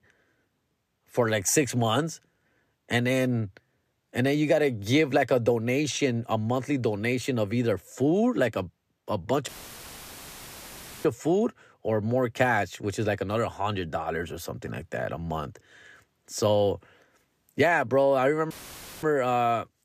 for like six months and then and then you got to give like a donation a monthly donation of either food like a a bunch of food or more cash, which is like another $100 or something like that a month. So, yeah, bro, I remember,